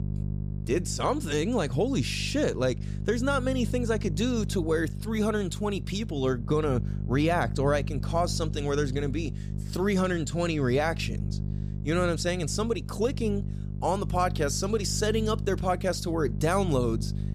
did something like holy shit like there's not many things i could do to where 320 people are gonna react or i can cause something where there's gonna be 320 reactions you know what i'm saying and somebody clicking on the podcast somebody setting up their podcast to where it downloads